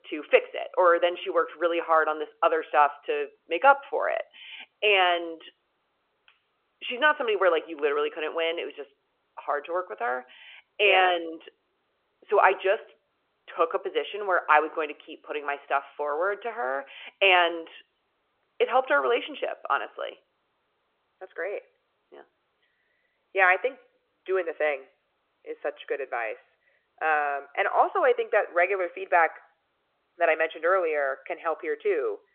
to fix it or then she worked really hard on this other stuff to make up for it and She's not somebody where like you literally couldn't win. It was just hard to work with her. And yeah. so I just took a position where I was going to keep putting my stuff forward to her and it helped our relationship, honestly. That's great. Yeah. Yeah, I think doing the thing is such good advice. Um and also I think that regular feedback that I mentioned earlier can help here too